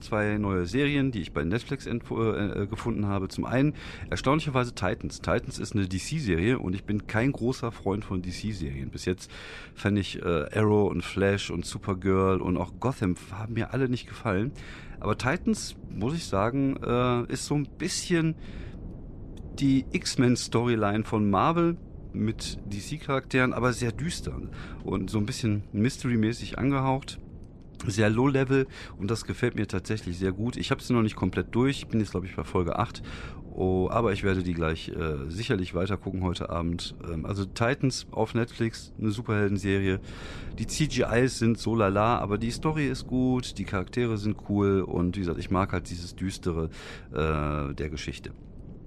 zwei neue Serien, die ich bei Netflix ent- äh, gefunden habe. Zum einen erstaunlicherweise Titans. Titans ist eine DC-Serie und ich bin kein großer Freund von DC-Serien. Bis jetzt fände ich äh, Arrow und Flash und Supergirl und auch Gotham haben mir alle nicht Gefallen. Aber Titans, muss ich sagen, ist so ein bisschen die X-Men-Storyline von Marvel mit DC-Charakteren, aber sehr düster und so ein bisschen mystery-mäßig angehaucht. Sehr low-level und das gefällt mir tatsächlich sehr gut. Ich habe sie noch nicht komplett durch. bin jetzt, glaube ich, bei Folge 8. Oh, aber ich werde die gleich äh, sicherlich weiter gucken heute Abend. Ähm, also Titans auf Netflix, eine Superhelden-Serie. Die CGI sind so lala, aber die Story ist gut. Die Charaktere sind cool. Und wie gesagt, ich mag halt dieses Düstere äh, der Geschichte.